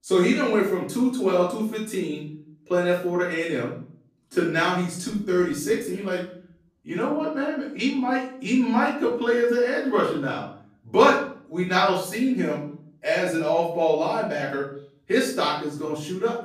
So he done went from 2'12", 215, playing at Florida A&M, to now he's 236, and you're like, you know what, man? He might, he might could play as an edge rusher now, but we now seen him as an off ball linebacker. His stock is going to shoot up.